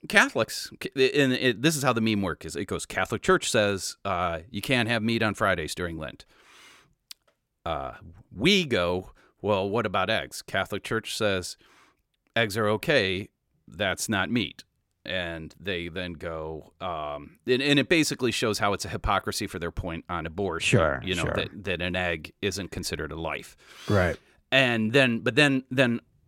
Catholics, and it, this is how the meme works. It goes, Catholic Church says uh, you can't have meat on Fridays during Lent. Uh, we go, well, what about eggs? Catholic Church says eggs are okay. That's not meat. And they then go um, and, and it basically shows how it's a hypocrisy for their point on abortion sure, you know sure. that, that an egg isn't considered a life right. And then but then then